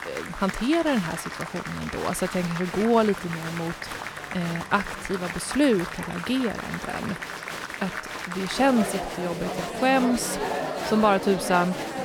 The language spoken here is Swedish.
hantera den här situationen då, så att jag kanske går lite mer mot eh, aktiva beslut eller ageranden. Att det känns jättejobbigt, jag skäms som bara tusan,